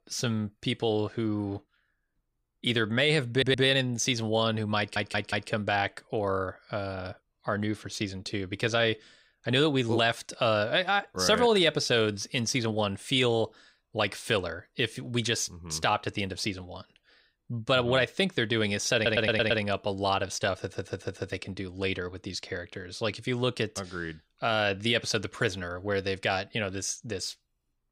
some people who either may have been in season one who might come back or uh, are new for season two? Because I I know that we Ooh. left uh, I, I, right. several of the episodes in season one feel like filler if we just mm-hmm. stopped at the end of season one but mm-hmm. what i think they're doing is setting up a lot of stuff that they can do later with these characters like if you look at Agreed. Uh, the episode the prisoner where they've got you know this this